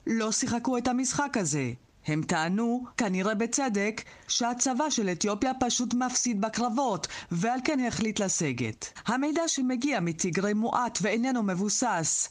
לא שיחקו את המשחק הזה. הם טענו, כנראה בצדק, שהצבא של אתיופיה פשוט מפסיד בקרבות, ועל כן החליט לסגת. המידע שמגיע מתגרי מועט ואיננו מבוסס,